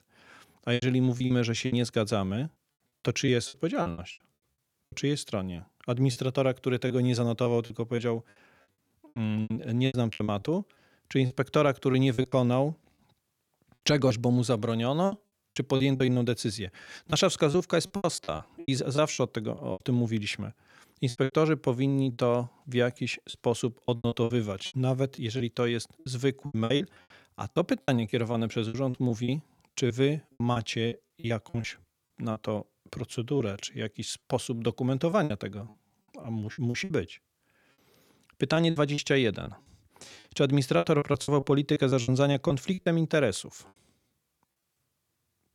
A jeżeli mówimy, że się nie zgadzamy, to czy jest odpowiedzialność po czyjej stronie? Administratora, który tego nie zanotował, tylko powiedział nie znam tematu, czy inspektora, który nie wykonał czegoś, bo mu zabroniono, czy podjęto inną decyzję. Nasza wskazówka jest prosta i zawsze tego, o tym mówiliśmy. Inspektorzy powinni to w jakiś sposób odnotowywać, nawet jeżeli to jest zwykły mail, a to pytanie kierowane przez urząd mówi, czy wy macie jakąś na to procedurę, czy jakiś sposób dokumentowania tego. A mu- musi być. Pytanie 21. Czy administrator opracował politykę zarządzania konfliktem interesów?